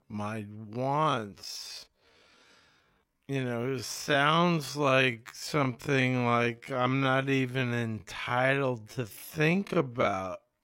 my wants you know it sounds like something like I'm not even entitled to think about